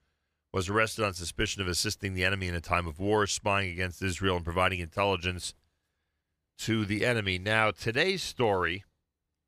was arrested on suspicion of assisting the enemy in a time of war, spying against Israel, and providing intelligence to the enemy. Now, today's story